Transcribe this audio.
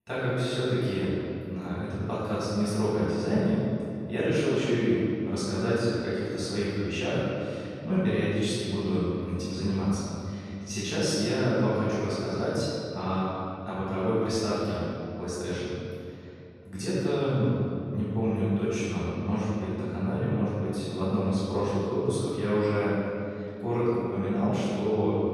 так как все-таки этот подкаст не строго о дизайне, я решил еще и рассказать о каких-то своих вещах, ну и периодически буду этим заниматься. Сейчас я вам хочу рассказать о, об игровой приставке PlayStation. Где-то, не помню точно, может быть на канале, может быть в одном из прошлых выпусков, я уже коротко упоминал, что